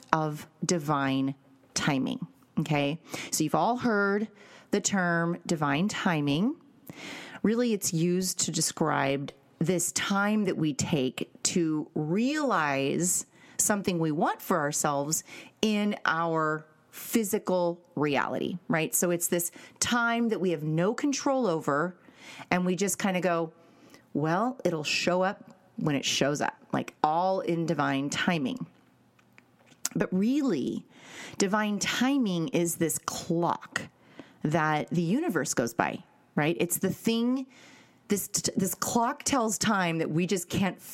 of divine timing. Okay. So you've all heard the term divine timing, really, it's used to describe. This time that we take to realize something we want for ourselves in our physical reality, right? So it's this time that we have no control over, and we just kind of go, Well, it'll show up when it shows up, like all in divine timing. But really, divine timing is this clock that the universe goes by, right? It's the thing. This, this clock tells time that we just can't